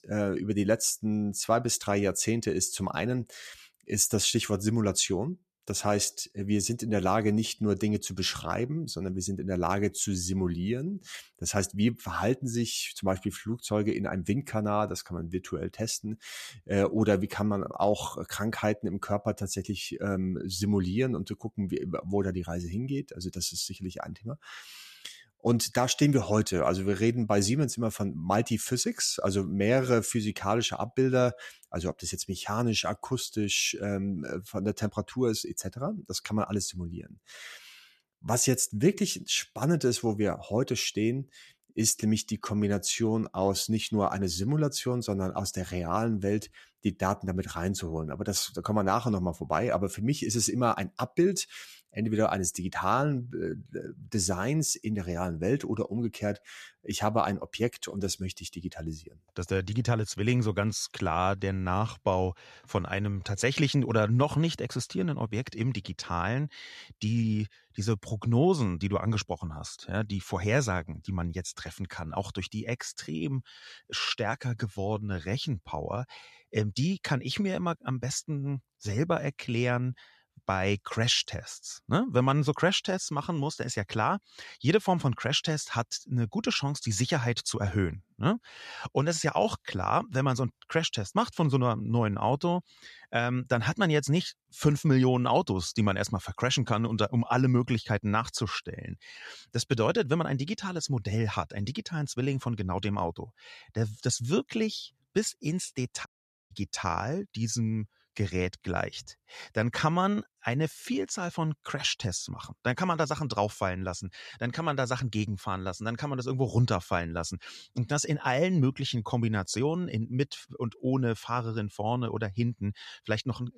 über die letzten zwei bis drei jahrzehnte ist zum einen ist das Stichwort Simulation. Das heißt, wir sind in der Lage, nicht nur Dinge zu beschreiben, sondern wir sind in der Lage zu simulieren. Das heißt, wie verhalten sich zum Beispiel Flugzeuge in einem Windkanal? Das kann man virtuell testen. Oder wie kann man auch Krankheiten im Körper tatsächlich simulieren und zu gucken, wo da die Reise hingeht? Also das ist sicherlich ein Thema. Und da stehen wir heute, also wir reden bei Siemens immer von Multiphysics, also mehrere physikalische Abbilder, also ob das jetzt mechanisch, akustisch, ähm, von der Temperatur ist etc., das kann man alles simulieren. Was jetzt wirklich spannend ist, wo wir heute stehen, ist nämlich die Kombination aus nicht nur einer Simulation, sondern aus der realen Welt, die Daten damit reinzuholen. Aber das da kommen wir nachher nochmal vorbei, aber für mich ist es immer ein Abbild, Entweder eines digitalen Designs in der realen Welt oder umgekehrt, ich habe ein Objekt und das möchte ich digitalisieren. Dass der digitale Zwilling, so ganz klar der Nachbau von einem tatsächlichen oder noch nicht existierenden Objekt im digitalen, die diese Prognosen, die du angesprochen hast, die Vorhersagen, die man jetzt treffen kann, auch durch die extrem stärker gewordene Rechenpower, die kann ich mir immer am besten selber erklären bei Crash-Tests. Ne? Wenn man so Crash-Tests machen muss, dann ist ja klar, jede Form von crash hat eine gute Chance, die Sicherheit zu erhöhen. Ne? Und es ist ja auch klar, wenn man so einen Crash-Test macht von so einem neuen Auto, ähm, dann hat man jetzt nicht fünf Millionen Autos, die man erstmal vercrashen kann, um alle Möglichkeiten nachzustellen. Das bedeutet, wenn man ein digitales Modell hat, einen digitalen Zwilling von genau dem Auto, das wirklich bis ins Detail digital diesem Gerät gleicht, dann kann man eine Vielzahl von Crash-Tests machen. Dann kann man da Sachen drauffallen lassen. Dann kann man da Sachen gegenfahren lassen. Dann kann man das irgendwo runterfallen lassen. Und das in allen möglichen Kombinationen in mit und ohne Fahrerin vorne oder hinten. Vielleicht noch